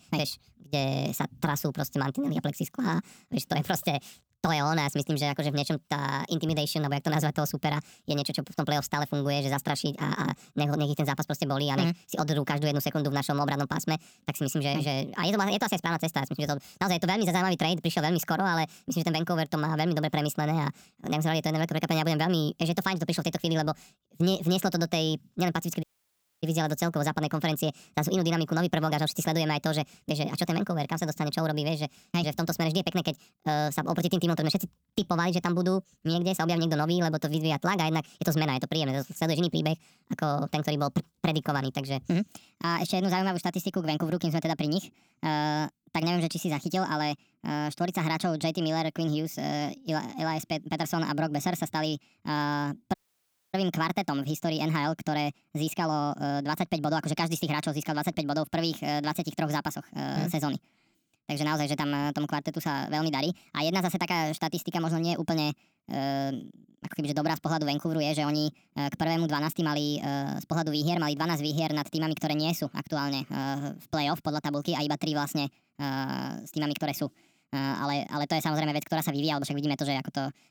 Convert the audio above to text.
vieš, kde sa trasú proste mantinely a klá, vieš, to je proste, to je on a ja si myslím, že akože v niečom tá intimidation, alebo jak to nazvať toho supera, je niečo, čo v tom playoff stále funguje, že zastrašiť a, a nech, ich ten zápas proste bolí a nech mm-hmm. si odrú každú jednu sekundu v našom obradnom pásme, tak si myslím, že... Mm-hmm. že a je to, je to asi aj správna cesta. Ja si myslím, že to, naozaj je to veľmi zaujímavý trade, prišiel veľmi skoro, ale myslím, že ten Vancouver to má veľmi dobre premyslené a nejak sa vrali, je to jedno veľké prekapenie, ja budem veľmi, je, že je to fajn, že to prišlo v tejto chvíli, lebo vnieslo to do tej, nelen pacifické divízie, ale do celkovo západnej konferencie, zase inú dynamiku, nový prvok a že všetci sledujeme aj to, že vieš, že, a čo ten Vancouver, kam sa dostane, čo urobí, vieš, že, že v tomto smere vždy je pekné, keď uh, sa oproti tým tímom, ktoré sme všetci typovali, že tam budú niekde, sa objaví niekto nový, lebo to vyzvíja tlak a jednak je to zmena, je to príjemné, to sleduje iný príbeh ako ten, ktorý bol pr- predikovaný, takže. Mm-hmm. A ešte jednu zaujímavú štatistiku k Vancouveru, kým sme teda pri nich, uh, tak neviem, že či si zachytil, ale uh, štvorica hráčov JT Miller, Quinn Hughes, uh, Elias Peterson a Brock Besser sa stali uh, prvým kvartetom v histórii NHL, ktoré získalo uh, 25 bodov, akože každý z tých hráčov získal 25 bodov v prvých uh, 23 zápasoch uh, hmm. sezóny. Takže naozaj, že tam tomu kvartetu sa veľmi darí. A jedna zase taká štatistika možno nie je úplne e, ako keby, že dobrá z pohľadu Vancouveru je, že oni k prvému 12. mali e, z pohľadu výhier, mali 12 výhier nad týmami, ktoré nie sú aktuálne e, v play-off podľa tabulky a iba 3 vlastne e, s týmami, ktoré sú. E, ale, ale, to je samozrejme vec, ktorá sa vyvíja, alebo však vidíme to, že ako to